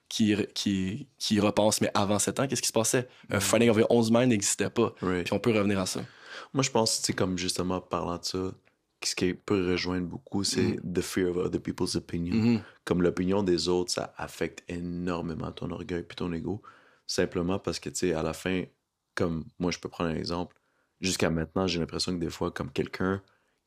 qui, qui, qui repense mais avant 7 ans qu'est-ce qui se passait mm-hmm. un fragment of your own mind n'existait pas right. puis on peut revenir à ça moi, je pense, tu comme justement, parlant de ça, ce qui peut rejoindre beaucoup, c'est mm-hmm. the fear of other people's opinion. Mm-hmm. Comme l'opinion des autres, ça affecte énormément ton orgueil et ton ego. Simplement parce que, tu sais, à la fin, comme moi, je peux prendre un exemple. Jusqu'à maintenant, j'ai l'impression que des fois, comme quelqu'un